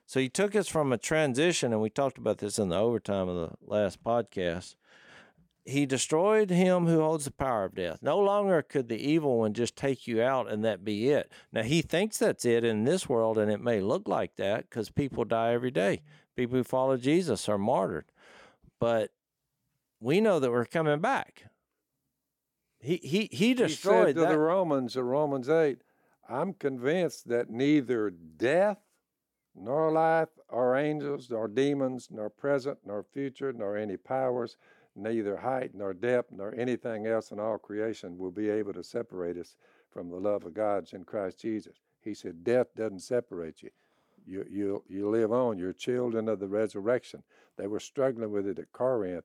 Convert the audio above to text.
So he took us from a transition, and we talked about this in the overtime of the last podcast. He destroyed him who holds the power of death. No longer could the evil one just take you out and that be it. Now he thinks that's it in this world and it may look like that cuz people die every day. People who follow Jesus are martyred. But we know that we're coming back. He he he destroyed he to that. the Romans at Romans 8. I'm convinced that neither death nor life or angels nor demons nor present nor future nor any powers Neither height nor depth nor anything else in all creation will be able to separate us from the love of God in Christ Jesus. He said, Death doesn't separate you. you. You you live on. You're children of the resurrection. They were struggling with it at